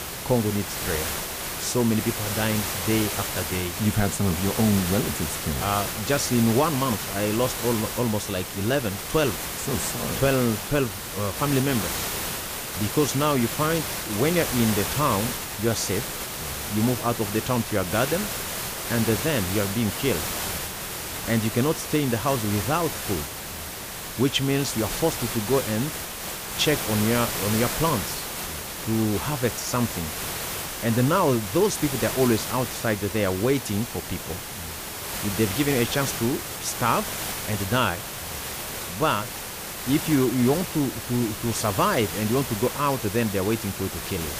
Congo needs prayer. So many people are dying day after day. You've had some of your own relatives killed. Uh, just in one month, I lost all, almost like 11, 12. So sorry. 12, 12 uh, family members. Because now you find when you're in the town, you are safe. Mm-hmm. You move out of the town to your garden, and then you are being killed. Mm. And you cannot stay in the house without food, mm. which means you are forced to go and check on your on your plants yes. to harvest something. And now, those people, they're always outside, they are waiting for people. Mm. They've given you a chance to starve and die. Mm. But if you, you want to, to, to survive and you want to go out, then they're waiting for you to kill you.